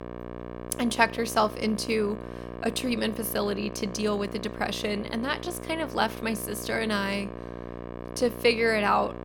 and checked herself into. A treatment facility to deal with the depression. And that just kind of left my sister and I to figure it out